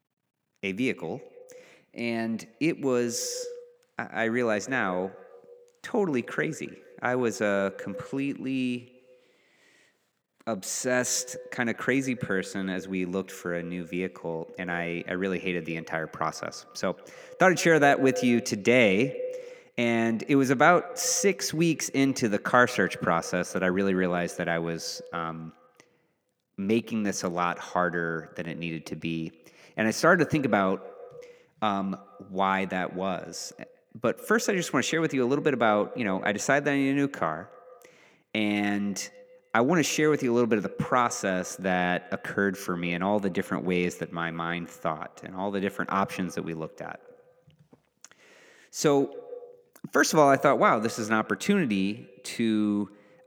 a vehicle, and it was—I realize now—totally crazy. I was a completely. Obsessed, kind of crazy person. As we looked for a new vehicle, and I, I, really hated the entire process. So, thought I'd share that with you today. And it was about six weeks into the car search process that I really realized that I was um, making this a lot harder than it needed to be. And I started to think about um, why that was. But first, I just want to share with you a little bit about you know I decided that I need a new car, and. I want to share with you a little bit of the process that occurred for me and all the different ways that my mind thought and all the different options that we looked at. So, first of all, I thought, wow, this is an opportunity to